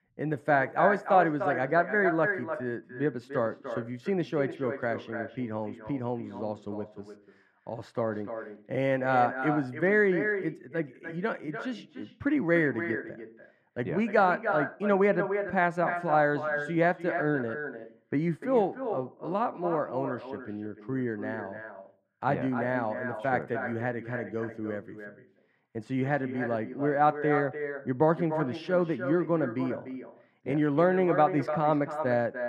in the fact I always thought it was like I got very lucky to be able to start. So if you've seen the show HBO Crashing with Pete Holmes, Pete Holmes was also with us all starting. And uh it was very it's like you know it's just pretty rare to get that. Like yeah. we got like you know we had to pass out flyers so you have to earn it. But you feel a, a lot more ownership in your career now. I yeah. do now, in the fact sure. that you had to kind of go through everything, and so you had to be like, "We're out there." You're barking for the show that you're going to be on, and yeah. you're learning about these comics that